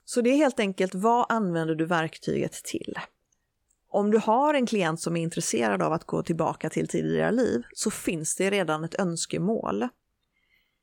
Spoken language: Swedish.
Så det är helt enkelt, vad använder du verktyget till? Om du har en klient som är intresserad av att gå tillbaka till tidigare liv så finns det redan ett önskemål.